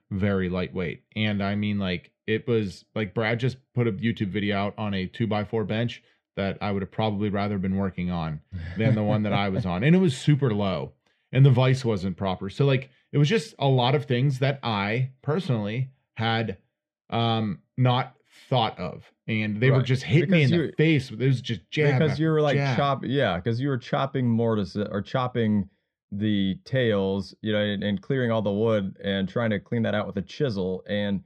very lightweight and i mean like it was like brad just put a youtube video out on a two by four bench that i would have probably rather been working on than the one that i was on and it was super low and the vice wasn't proper so like it was just a lot of things that i personally had um not thought of and they right. were just hitting because me in the face it was just jab, because you were like jab. chop yeah because you were chopping mortises or chopping the tails you know and, and clearing all the wood and trying to clean that out with a chisel and